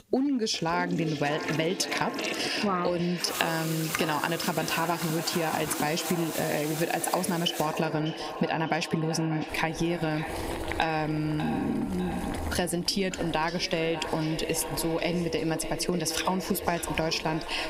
ungeschlagen den Wel- Weltcup. Wow. Und ähm, genau, Anne Trabantabach wird hier als Beispiel, äh, wird als Ausnahmesportlerin mit einer beispiellosen Karriere. Ähm, präsentiert und dargestellt und ist so eng mit der Emanzipation des Frauenfußballs in Deutschland